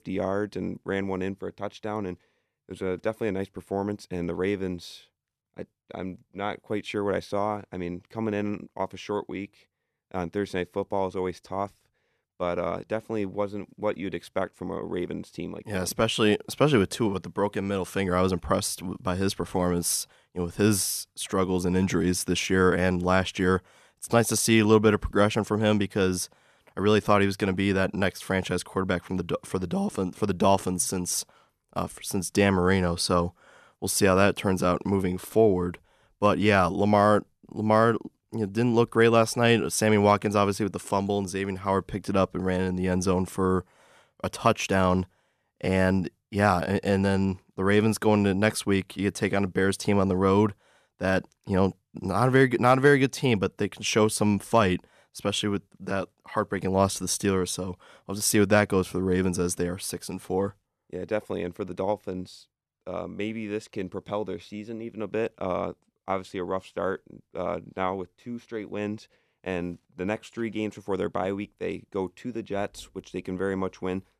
yards and ran one in for a touchdown. And it was a, definitely a nice performance. And the Ravens, I, I'm not quite sure what I saw. I mean, coming in off a short week on Thursday night football is always tough, but uh, definitely wasn't what you'd expect from a Ravens team like that. Yeah, especially, especially with Tua with the broken middle finger. I was impressed by his performance. You know, with his struggles and injuries this year and last year, it's nice to see a little bit of progression from him because I really thought he was going to be that next franchise quarterback from the for the Dolphin, for the dolphins since uh, since Dan Marino. So we'll see how that turns out moving forward. But yeah, Lamar Lamar you know, didn't look great last night. Sammy Watkins obviously with the fumble and Xavier Howard picked it up and ran in the end zone for a touchdown and. Yeah, and then the Ravens going to next week. You take on a Bears team on the road, that you know not a very good, not a very good team, but they can show some fight, especially with that heartbreaking loss to the Steelers. So I'll just see what that goes for the Ravens as they are six and four. Yeah, definitely. And for the Dolphins, uh, maybe this can propel their season even a bit. Uh, obviously, a rough start uh, now with two straight wins, and the next three games before their bye week, they go to the Jets, which they can very much win